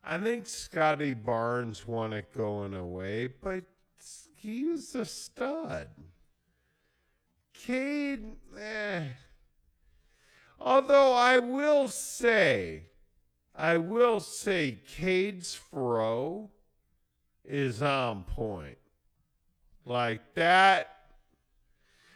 I think Scotty Barnes won it going away, but he was a stud. Cade, eh. although I will say, I will say Cade's fro is on point, like that.